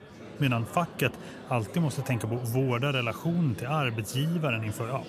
Medan facket alltid måste tänka på vårda relation till arbetsgivaren inför ja,